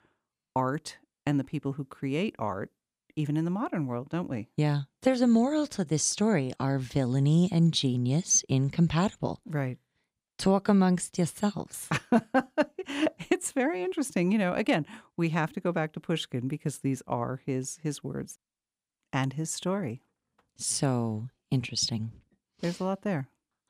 art and the people who create art even in the modern world don't we yeah there's a moral to this story are villainy and genius incompatible right talk amongst yourselves it's very interesting you know again we have to go back to pushkin because these are his his words and his story so interesting there's a lot there